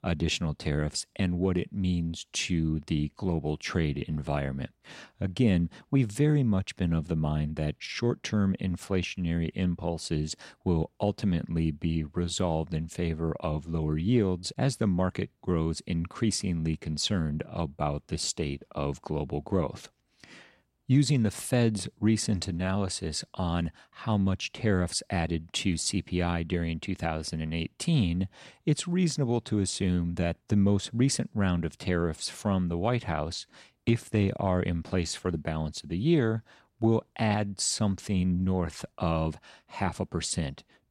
additional tariffs and what it means to the global trade environment. Again, we've very much been of the mind that short term inflationary impulses will ultimately be resolved in favor of lower yields as the market grows increasingly concerned about the state of global growth. Using the Fed's recent analysis on how much tariffs added to CPI during 2018, it's reasonable to assume that the most recent round of tariffs from the White House, if they are in place for the balance of the year, will add something north of half a percent